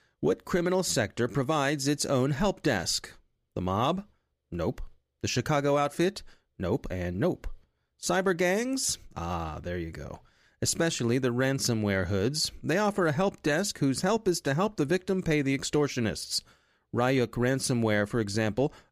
What criminal sector provides its own help desk? The mob? Nope. The Chicago outfit? Nope, and nope. Cyber gangs? Ah, there you go. Especially the ransomware hoods. They offer a help desk whose help is to help the victim pay the extortionists. Ryuk Ransomware, for example,